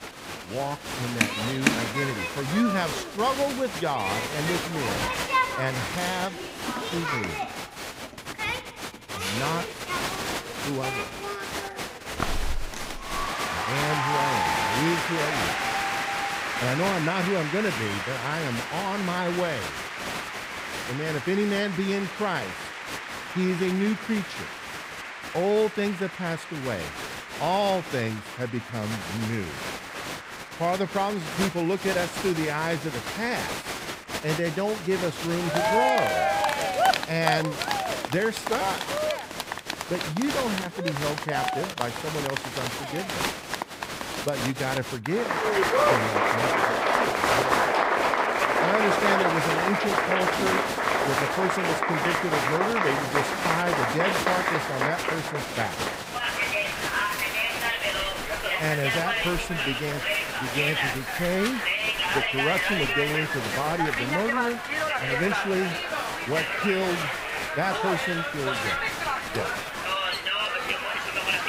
walked in that new identity. For you have struggled with God and with men and have. Prevailed. I'm not who I was. I am who I am. I is who I is. And I know I'm not who I'm gonna be, but I am on my way. Amen. If any man be in Christ, he is a new creature. All things have passed away, all things have become new. Part of the problem is people look at us through the eyes of the past, and they don't give us room to grow. And they're stuck. But you don't have to be held captive by someone else's unforgiveness. But you got to forgive to let them go free. Amen. I understand there was an ancient culture, if a person was convicted of murder, they would just tie the dead carcass on that person's back. And as that person began, began to decay, the corruption would go into the body of the murderer and eventually. What killed that person killed them. Death.